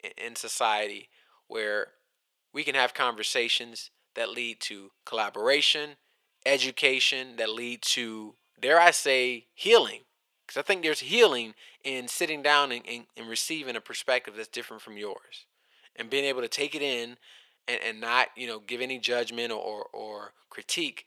in society where we can have conversations that lead to collaboration, education, that lead to, dare I say, healing. Because I think there's healing in sitting down and, and, and receiving a perspective that's different from yours and being able to take it in and not, you know, give any judgment or, or, or critique,